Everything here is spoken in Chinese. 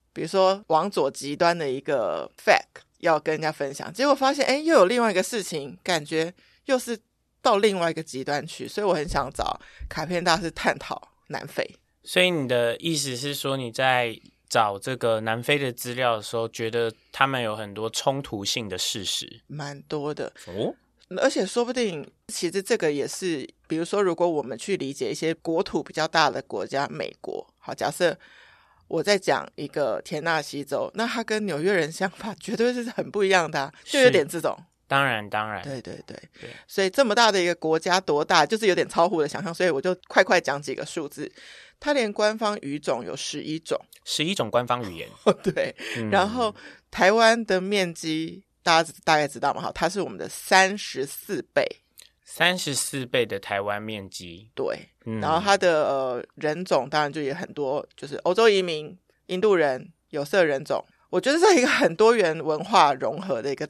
比如说往左极端的一个 fact 要跟人家分享，结果发现哎，又有另外一个事情，感觉又是到另外一个极端去，所以我很想找卡片大师探讨南非。所以你的意思是说你在？找这个南非的资料的时候，觉得他们有很多冲突性的事实，蛮多的哦。而且说不定，其实这个也是，比如说，如果我们去理解一些国土比较大的国家，美国，好，假设我在讲一个田纳西州，那他跟纽约人想法绝对是很不一样的、啊是，就有点这种。当然，当然，对对对,对，所以这么大的一个国家多大，就是有点超乎我的想象，所以我就快快讲几个数字。它连官方语种有十一种，十一种官方语言，对、嗯。然后台湾的面积，大家大概知道吗？哈，它是我们的三十四倍，三十四倍的台湾面积。对，嗯、然后它的呃人种当然就也很多，就是欧洲移民、印度人、有色人种。我觉得是一个很多元文化融合的一个